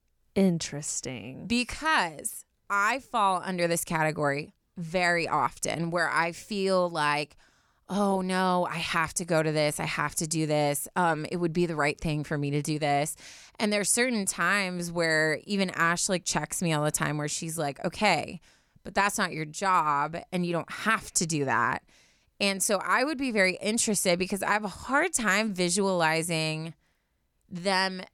Interesting. Because I fall under this category very often where I feel like, oh no, I have to go to this. I have to do this. Um, it would be the right thing for me to do this. And there are certain times where even Ashley like, checks me all the time where she's like, okay, but that's not your job and you don't have to do that. And so I would be very interested because I have a hard time visualizing. Them